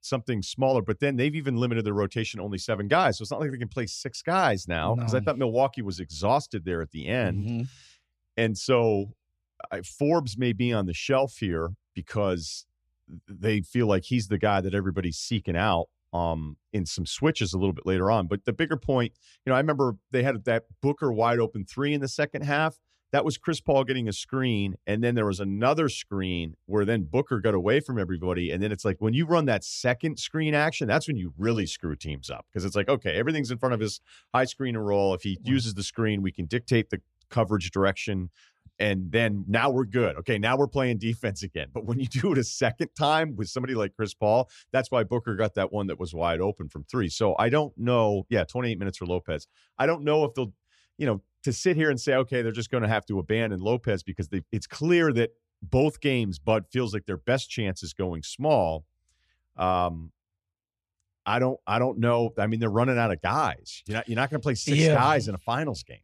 something smaller, but then they've even limited their rotation to only seven guys. So it's not like they can play six guys now. Because nice. I thought Milwaukee was exhausted there at the end. Mm-hmm. And so I, Forbes may be on the shelf here because they feel like he's the guy that everybody's seeking out um, in some switches a little bit later on. But the bigger point, you know, I remember they had that Booker wide open three in the second half. That was Chris Paul getting a screen. And then there was another screen where then Booker got away from everybody. And then it's like when you run that second screen action, that's when you really screw teams up. Cause it's like, okay, everything's in front of his high screen and roll. If he uses the screen, we can dictate the coverage direction. And then now we're good. Okay. Now we're playing defense again. But when you do it a second time with somebody like Chris Paul, that's why Booker got that one that was wide open from three. So I don't know. Yeah. 28 minutes for Lopez. I don't know if they'll, you know, to sit here and say, okay, they're just going to have to abandon Lopez because they, it's clear that both games, but feels like their best chance is going small. Um, I don't, I don't know. I mean, they're running out of guys. You're not, you're not going to play six yeah. guys in a finals